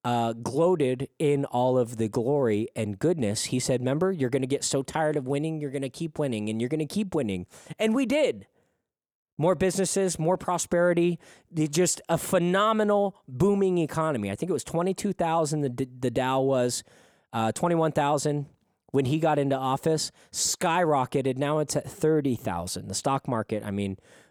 uh, gloated in all of the glory and goodness. He said, Remember, you're going to get so tired of winning, you're going to keep winning and you're going to keep winning. And we did. More businesses, more prosperity, just a phenomenal booming economy. I think it was 22,000, the, D- the Dow was uh, 21,000 when he got into office, skyrocketed. Now it's at 30,000. The stock market, I mean,